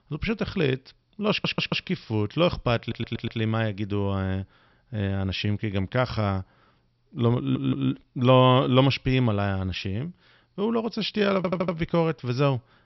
אז הוא פשוט החליט, לא שקיפות, לא אכפת לי מה יגידו האנשים, כי גם ככה לא, לא, לא, לא משפיעים עליי האנשים. והוא לא רוצה שתהיה עליו ביקורת, וזהו.